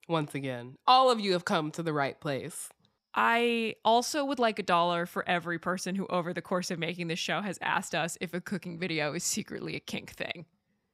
Once again, all of you have come to the right place. I also would like a dollar for every person who, over the course of making this show, has asked us if a cooking video is secretly a kink thing.